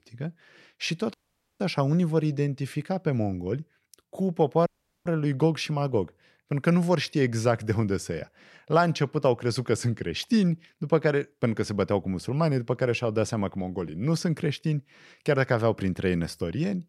și tot așa, unii vor identifica pe mongoli. Cu popoarele lui Gog și Magog, pentru că nu vor ști exact de unde să ia. La început au crezut că sunt creștini, după care, pentru că se băteau cu musulmanii, după care și-au dat seama că mongolii nu sunt creștini, chiar dacă aveau printre ei nestorieni,